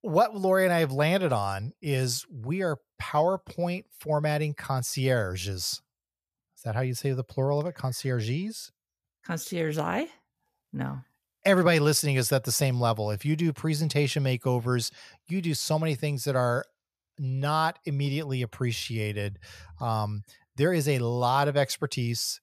what Lori and I have landed on is we are PowerPoint formatting concierges. Is that how you say the plural of it, concierges? Concierges? I no. Everybody listening is at the same level. If you do presentation makeovers, you do so many things that are not immediately appreciated. Um, there is a lot of expertise